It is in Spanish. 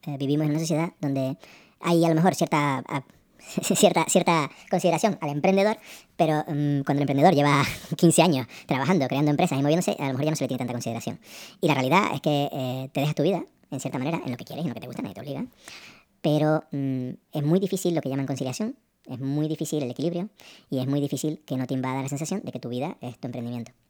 eh, vivimos en una sociedad donde hay a lo mejor cierta, a, a, cierta, cierta consideración al emprendedor, pero um, cuando el emprendedor lleva 15 años trabajando, creando empresas y moviéndose, a lo mejor ya no se le tiene tanta consideración. Y la realidad es que eh, te dejas tu vida, en cierta manera, en lo que quieres, en lo que te gusta, nadie te obliga. Pero mmm, es muy difícil lo que llaman conciliación, es muy difícil el equilibrio y es muy difícil que no te invada la sensación de que tu vida es tu emprendimiento.